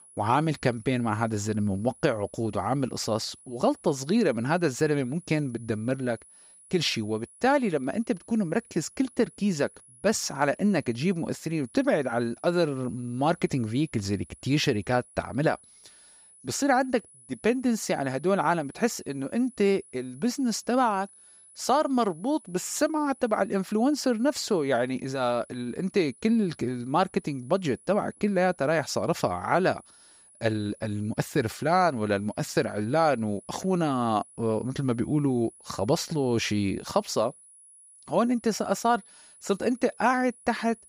وعامل كامبين مع هذا الزلمه وموقع عقود وعامل قصص وغلطه صغيره من هذا الزلمه ممكن بتدمر لك كل شيء وبالتالي لما انت بتكون مركز كل تركيزك بس على انك تجيب مؤثرين وتبعد عن الاذر ماركتنج فيكلز اللي كثير شركات تعملها بصير عندك ديبندسي على هدول العالم بتحس انه انت البزنس تبعك صار مربوط بالسمعه تبع الانفلونسر نفسه يعني اذا انت كل الماركتينج بادجت تبعك كلها رايح صارفها على المؤثر فلان ولا المؤثر علان واخونا مثل ما بيقولوا خبص له شي خبصه هون انت صار صرت انت قاعد تحت